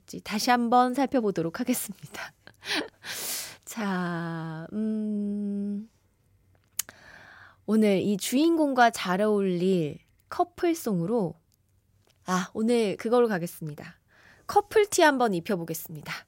다시 한번 살펴보도록 하겠습니다. 자. 음. 오늘 이 주인공과 잘 어울릴 커플송으로 아, 오늘 그걸로 가겠습니다. 커플티 한번 입혀 보겠습니다.